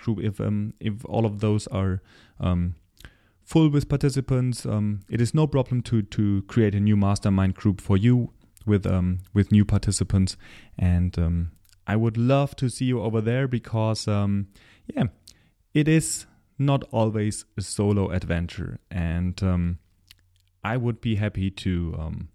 if um, if all of those are um, full with participants, um, it is no problem to to create a new mastermind group for you with um, with new participants. And um, I would love to see you over there because um, yeah, it is not always a solo adventure, and um, I would be happy to